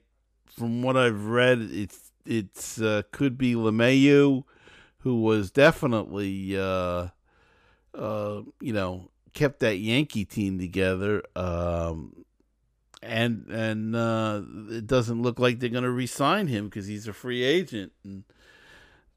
from what I've read, it's, it's uh, could be LeMayu who was definitely, uh, uh, you know, kept that Yankee team together. Um, and, and uh, it doesn't look like they're going to resign him because he's a free agent and,